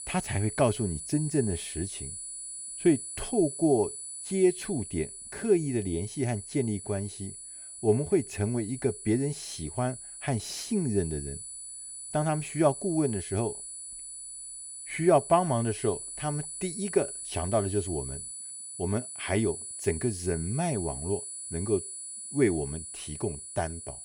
他才会告诉你真正的实情，所以透过接触点刻意的联系和建立关系，我们会成为一个别人喜欢和信任的人。当他们需要顾问的时候，需要帮忙的时候，他们第一个想到的就是我们。我们还有整个人脉网络能够为我们提供担保